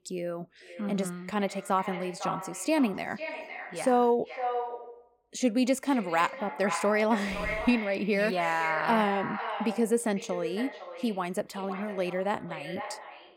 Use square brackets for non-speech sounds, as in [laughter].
you mm-hmm. and just kind of takes off and leaves john Sue standing there yeah. so should we just kind of wrap up their storyline [laughs] right here yeah um because essentially he winds up telling her later that night